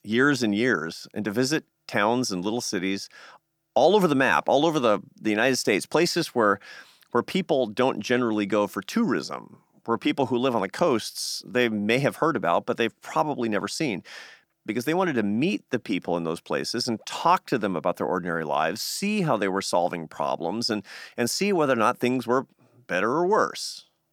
years and years and to visit towns and little cities. All over the map, all over the, the United States, places where, where people don't generally go for tourism, where people who live on the coasts they may have heard about, but they've probably never seen, because they wanted to meet the people in those places and talk to them about their ordinary lives, see how they were solving problems, and, and see whether or not things were better or worse